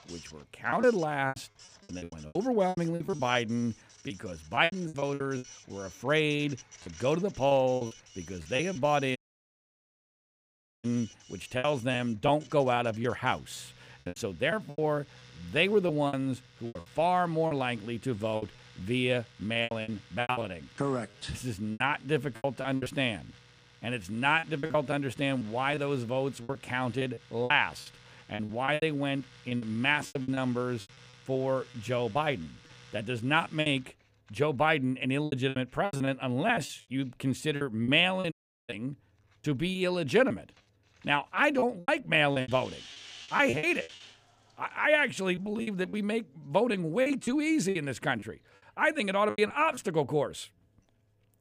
which were counted last and they went overwhelmingly for biden because biden's voters were afraid to go to the polls because they have bought in religion which tells them don't go out of your house and so therefore they were the ones who were far more likely to vote via mail-in balloting correct this is not difficult to understand and it's not difficult to understand why those votes were counted last and why they went in massive numbers for Joe Biden. That does not make Joe Biden an illegitimate president unless you consider mail in voting to be illegitimate. Now, I don't like mail in voting, I hate it. I actually believe that we make voting way too easy in this country. I think it ought to be an obstacle course.